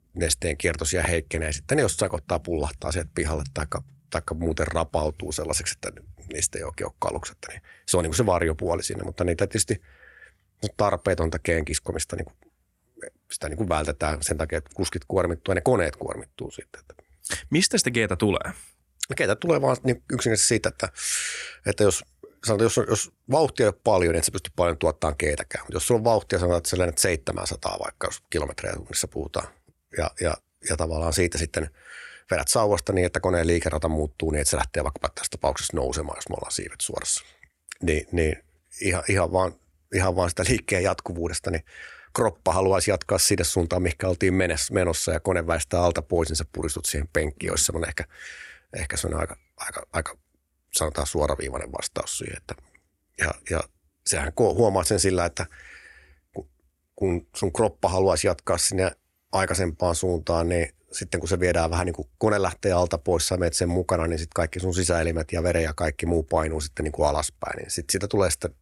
nesteen kierto siellä heikkenee. Sitten ne jossain kohtaa pullahtaa sieltä pihalle tai, tai, muuten rapautuu sellaiseksi, että niistä ei oikein ole se on niin kuin se varjopuoli siinä, mutta niitä tietysti tarpeetonta keenkiskomista niin sitä niin kuin vältetään sen takia, että kuskit kuormittuu ja ne koneet kuormittuu siitä. Mistä sitä keetä tulee? Keitä tulee vain niin yksinkertaisesti siitä, että, että jos Sanotaan, jos, on, jos, vauhtia ei ole paljon, niin se pystyy paljon tuottamaan keitäkään. Mutta jos sulla on vauhtia, sanotaan, että sellainen että 700 vaikka, jos kilometrejä tunnissa puhutaan. Ja, ja, ja, tavallaan siitä sitten vedät sauvasta niin, että koneen liikerata muuttuu niin, että se lähtee vaikkapa tässä tapauksessa nousemaan, jos me ollaan siivet suorassa. niin, niin ihan, ihan vaan, ihan, vaan, sitä liikkeen jatkuvuudesta, niin kroppa haluaisi jatkaa sinne suuntaan, mihin oltiin menossa ja kone väistää alta pois, niin sä puristut siihen penkkiin, jos ehkä, ehkä se on aika, aika, aika sanotaan suoraviivainen vastaus siihen. Ja, ja, sehän huomaa sen sillä, että kun sun kroppa haluaisi jatkaa sinne aikaisempaan suuntaan, niin sitten kun se viedään vähän niin kuin kone lähtee alta pois, sä sen mukana, niin sitten kaikki sun sisäelimet ja veri ja kaikki muu painuu sitten niin kuin alaspäin. Niin sitten siitä tulee sitä,